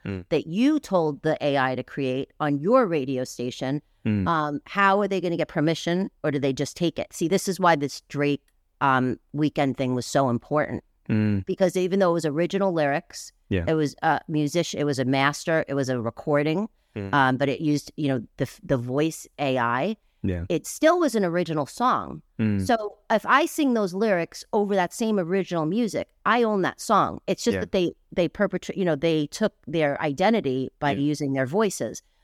mm. that you told the A.I. to create on your radio station, mm. um, how are they going to get permission or do they just take it? See, this is why this Drake um, weekend thing was so important, mm. because even though it was original lyrics, yeah. it was a musician, it was a master, it was a recording, mm. um, but it used, you know, the, the voice A.I., yeah. it still was an original song mm. so if i sing those lyrics over that same original music i own that song it's just yeah. that they they perpetrate you know they took their identity by yeah. using their voices